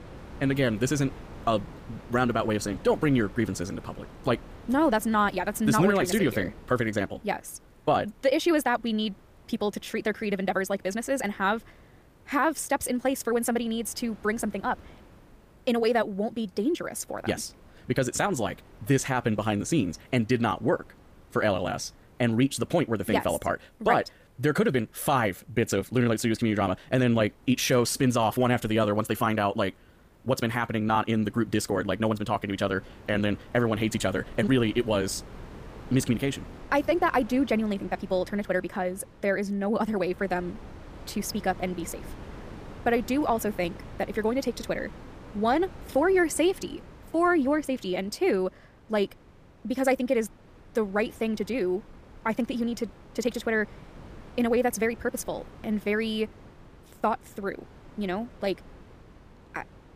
And again, this isn't a roundabout way of saying don't bring your grievances into public like no that's not yeah that's this not this more like studio thing perfect example yes but the issue is that we need people to treat their creative endeavors like businesses and have have steps in place for when somebody needs to bring something up in a way that won't be dangerous for them yes because it sounds like this happened behind the scenes and did not work for LLS and reach the point where the thing yes. fell apart. But right. there could have been five bits of Lunar Light Studios community drama, and then like each show spins off one after the other once they find out like what's been happening, not in the group Discord. Like no one's been talking to each other, and then everyone hates each other. And mm-hmm. really, it was miscommunication. I think that I do genuinely think that people turn to Twitter because there is no other way for them to speak up and be safe. But I do also think that if you're going to take to Twitter, one for your safety, for your safety, and two, like because I think it is the right thing to do, I think that you need to to take to Twitter in a way that's very purposeful and very thought through, you know? Like